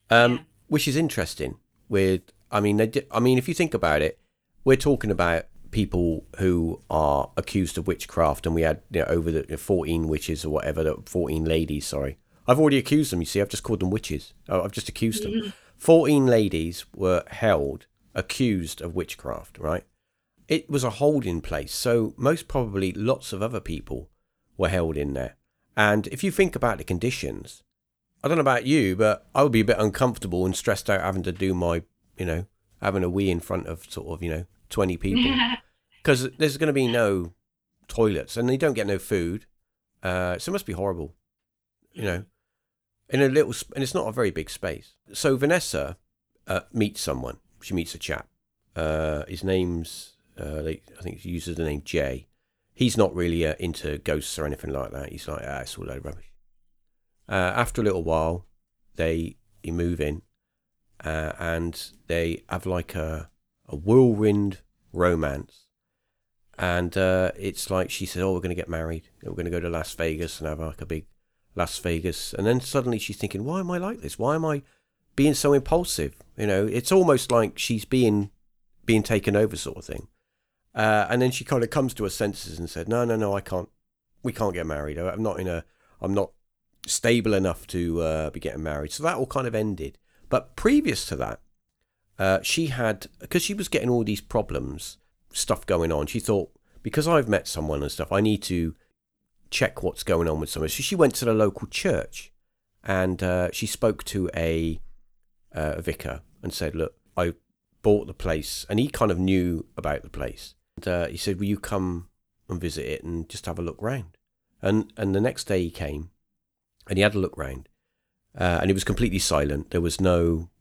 which is interesting with i mean they di- i mean if you think about it we're talking about people who are accused of witchcraft and we had you know, over the you know, 14 witches or whatever the 14 ladies sorry I've already accused them you see i've just called them witches i've just accused mm-hmm. them 14 ladies were held accused of witchcraft right it was a holding place so most probably lots of other people were held in there and if you think about the conditions, I don't know about you, but I would be a bit uncomfortable and stressed out having to do my, you know, having a wee in front of sort of, you know, 20 people. Because there's going to be no toilets and they don't get no food. Uh, so it must be horrible, you know, in a little, sp- and it's not a very big space. So Vanessa uh, meets someone. She meets a chap. Uh, his name's, uh, like, I think he uses the name Jay. He's not really uh, into ghosts or anything like that. He's like, ah, it's all rubbish. Uh, after a little while, they you move in uh, and they have like a, a whirlwind romance. And uh, it's like she said, oh, we're going to get married. We're going to go to Las Vegas and have like a big Las Vegas. And then suddenly she's thinking, why am I like this? Why am I being so impulsive? You know, it's almost like she's being being taken over sort of thing. Uh, and then she kind of comes to her senses and said, "No, no, no, I can't. We can't get married. I'm not in a. I'm not stable enough to uh, be getting married." So that all kind of ended. But previous to that, uh, she had because she was getting all these problems stuff going on. She thought because I've met someone and stuff, I need to check what's going on with someone. So she went to the local church and uh, she spoke to a, uh, a vicar and said, "Look, I bought the place, and he kind of knew about the place." Uh, he said, "Will you come and visit it and just have a look round?" And and the next day he came and he had a look round uh, and it was completely silent. There was no